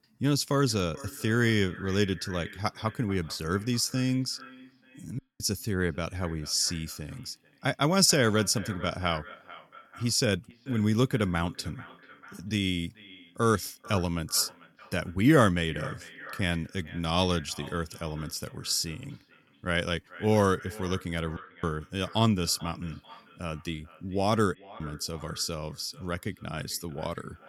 you know, as far as a, a theory related to like how, how can we observe these things, maybe it's a theory about how we see things. I, I want to say I read something about how he said when we look at a mountain the earth elements that we are made of can acknowledge the earth elements that we're seeing right like or if we're looking at a river on this mountain uh, the water elements of ourselves recognize the water